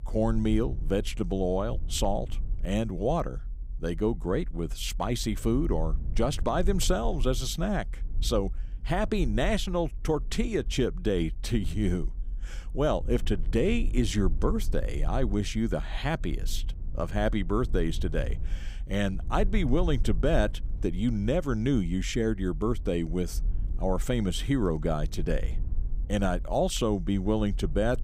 cornmeal, vegetable oil, salt, and water. They go great with spicy food or just by themselves as a snack. So, happy National Tortilla Chip Day to you! Well, if today is your birthday, I wish you the happiest of happy birthdays today. And I'd be willing to bet that you never knew you shared your birthday with our famous hero guy today. And I'd also be willing to bet